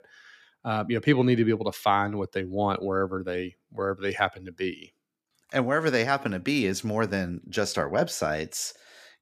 uh, you know people need to be able to find what they want wherever they wherever they happen to be and wherever they happen to be is more than just our websites